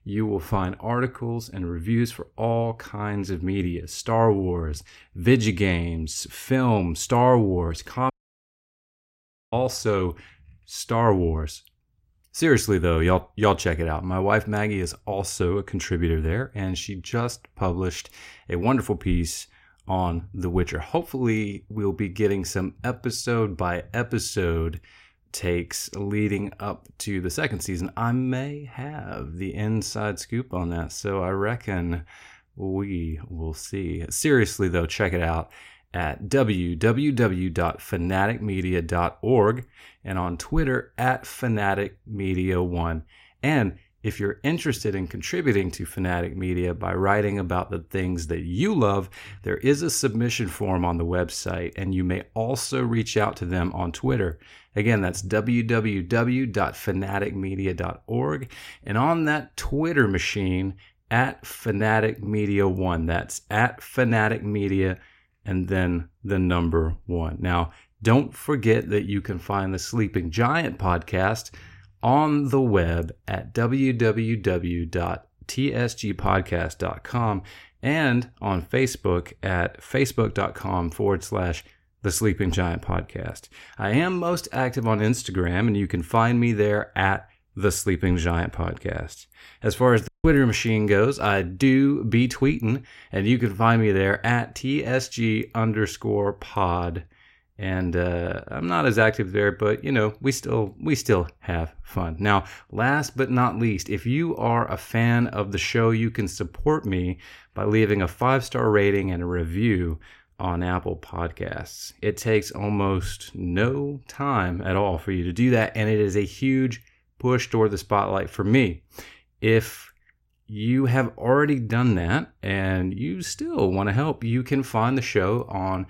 you will find articles and reviews for all kinds of media Star Wars video games film Star Wars comic also Star Wars Seriously though y'all y'all check it out my wife Maggie is also a contributor there and she just published a wonderful piece on The Witcher hopefully we'll be getting some episode by episode Takes leading up to the second season. I may have the inside scoop on that, so I reckon we will see. Seriously, though, check it out at www.fanaticmedia.org and on Twitter at Fanatic Media One. And if you're interested in contributing to Fanatic Media by writing about the things that you love, there is a submission form on the website, and you may also reach out to them on Twitter. Again, that's www.fanaticmedia.org and on that Twitter machine at Fanatic Media One. That's at Fanatic Media and then the number one. Now, don't forget that you can find the Sleeping Giant podcast on the web at www.tsgpodcast.com and on Facebook at facebook.com forward slash the sleeping giant podcast i am most active on instagram and you can find me there at the sleeping giant podcast as far as the twitter machine goes i do be tweeting and you can find me there at tsg underscore pod and uh, i'm not as active there but you know we still we still have fun now last but not least if you are a fan of the show you can support me by leaving a five star rating and a review on Apple Podcasts. It takes almost no time at all for you to do that, and it is a huge push toward the spotlight for me. If you have already done that and you still want to help, you can find the show on